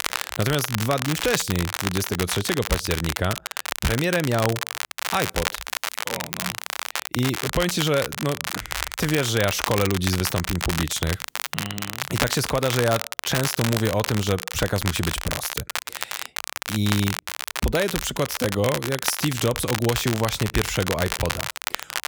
Natomiast dwa dni wcześniej, 23 października, premierę miał iPod. O, no. I powiem ci, że, no, ty wiesz, że ja szkolę ludzi z wystąpień publicznych. Mm. I tak się składa, że ja często mówię o tym, że przekaz musi być prosty. I... Podaję tu przykład tego, jak Steve Jobs ogłosił właśnie pierwszego iPoda.